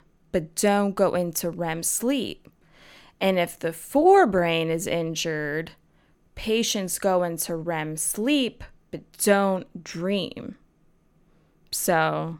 but don't go into REM sleep. And if the forebrain is injured, patients go into REM sleep but don't dream. So,